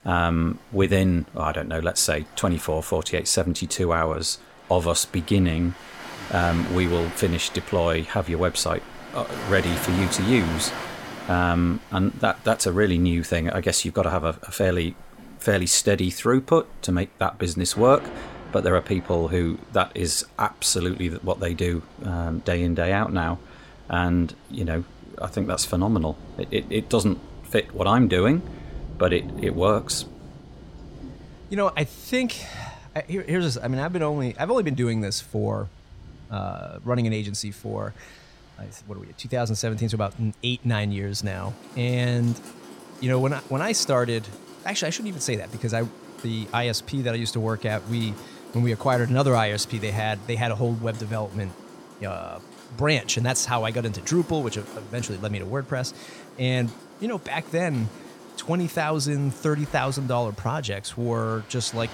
um, within, well, I don't know, let's say 24, 48, 72 hours of us beginning. Um, we will finish, deploy, have your website ready for you to use, um and that that's a really new thing i guess you've got to have a, a fairly fairly steady throughput to make that business work but there are people who that is absolutely what they do um day in day out now and you know i think that's phenomenal it it, it doesn't fit what i'm doing but it it works you know i think I, here, here's this i mean i've been only i've only been doing this for uh running an agency for What are we? 2017, so about eight, nine years now. And you know, when I when I started, actually, I shouldn't even say that because I the ISP that I used to work at, we when we acquired another ISP, they had they had a whole web development uh, branch, and that's how I got into Drupal, which eventually led me to WordPress. And you know, back then. $20,000, $30,000 $20,000, $30,000 projects were just